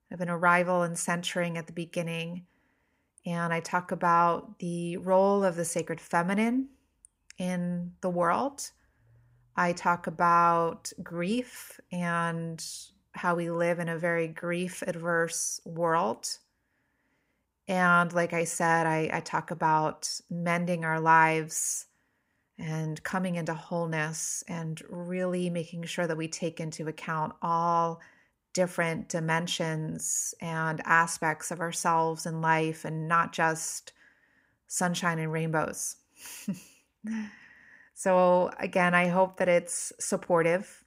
of an arrival and centering at the beginning. And I talk about the role of the sacred feminine in the world. I talk about grief and. How we live in a very grief adverse world. And like I said, I, I talk about mending our lives and coming into wholeness and really making sure that we take into account all different dimensions and aspects of ourselves and life and not just sunshine and rainbows. so, again, I hope that it's supportive